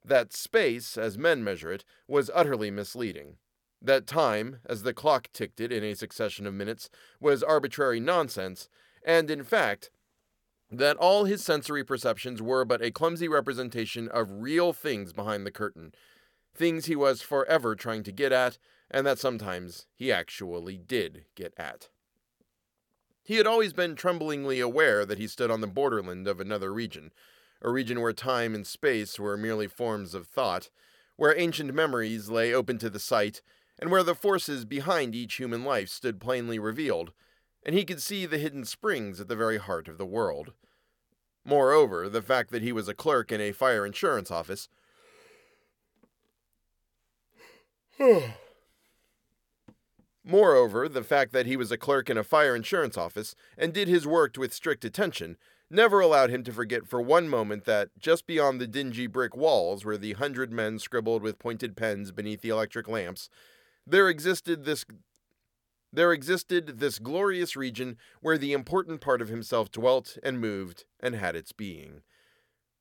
that space, as men measure it, was utterly misleading. That time, as the clock ticked it in a succession of minutes, was arbitrary nonsense, and in fact, that all his sensory perceptions were but a clumsy representation of real things behind the curtain, things he was forever trying to get at, and that sometimes he actually did get at. He had always been tremblingly aware that he stood on the borderland of another region, a region where time and space were merely forms of thought, where ancient memories lay open to the sight. And where the forces behind each human life stood plainly revealed, and he could see the hidden springs at the very heart of the world. Moreover, the fact that he was a clerk in a fire insurance office. Moreover, the fact that he was a clerk in a fire insurance office and did his work with strict attention never allowed him to forget for one moment that, just beyond the dingy brick walls where the hundred men scribbled with pointed pens beneath the electric lamps, there existed this there existed this glorious region where the important part of himself dwelt and moved and had its being